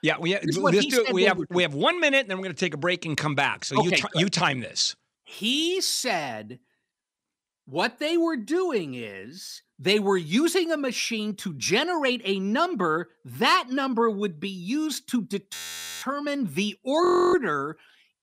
Yeah, we have, do we, have we, we have one minute, then we're going to take a break and come back. So okay, you, tra- you time this. He said what they were doing is. They were using a machine to generate a number. That number would be used to determine the order